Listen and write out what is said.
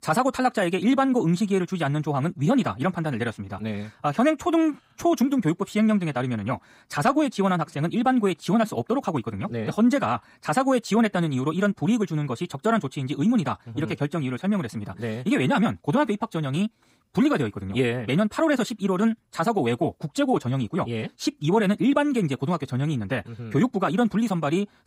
자사고 탈락자에게 일반고 응시 기회를 주지 않는 조항은 위헌이다. 이런 판단을 내렸습니다. 네. 아, 현행 초등, 초중등교육법 시행령 등에 따르면은요. 자사고에 지원한 학생은 일반고에 지원할 수 없도록 하고 있거든요. 네. 근데 헌재가 자사고에 지원했다는 이유로 이런 불이익을 주는 것이 적절한 조치인지 의문이다. 음흠. 이렇게 결정 이유를 설명을 했습니다. 네. 이게 왜냐하면 고등학교 입학 전형이 분리가 되어 있거든요. 예. 매년 (8월에서) (11월은) 자사고 외고 국제고 전형이 있고요. 예. 12월에는 일반계이제 고등학교 전형이 있는데 으흠. 교육부가 이런 분리선발이